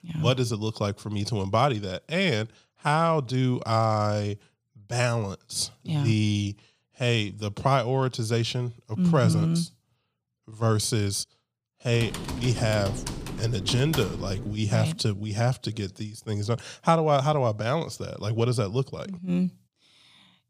what does it look like for me to embody that and how do i balance yeah. the hey the prioritization of mm-hmm. presence versus hey we have an agenda like we have right. to we have to get these things done how do i how do i balance that like what does that look like